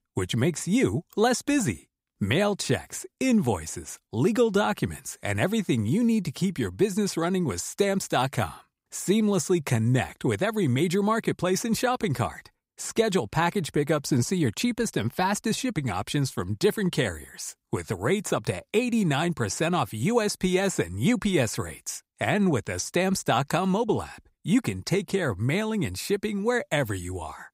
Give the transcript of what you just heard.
which makes you less busy. Mail checks, invoices, legal documents, and everything you need to keep your business running with stamps.com seamlessly connect with every major marketplace and shopping cart. Schedule package pickups and see your cheapest and fastest shipping options from different carriers. With rates up to 89% off USPS and UPS rates. And with the Stamps.com mobile app, you can take care of mailing and shipping wherever you are.